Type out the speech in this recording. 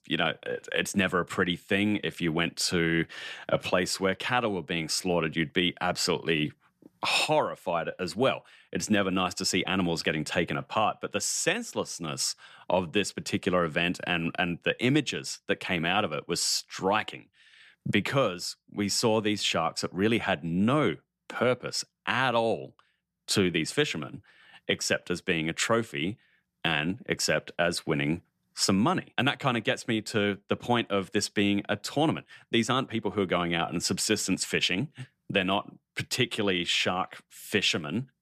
You know, it, it's never a pretty thing. If you went to a place where cattle were being slaughtered, you'd be absolutely horrified as well it's never nice to see animals getting taken apart but the senselessness of this particular event and and the images that came out of it was striking because we saw these sharks that really had no purpose at all to these fishermen except as being a trophy and except as winning some money. And that kind of gets me to the point of this being a tournament. These aren't people who are going out and subsistence fishing. They're not particularly shark fishermen